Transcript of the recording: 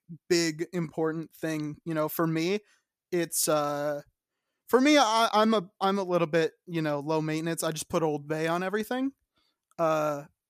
big important thing, you know, for me, it's uh for me I I'm a I'm a little bit, you know, low maintenance. I just put old bay on everything.